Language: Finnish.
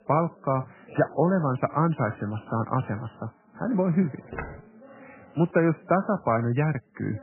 palkkaa ja olevansa ansaitsemassaan asemassa, hän voi hyvin. Mutta jos tasapaino järkkyy,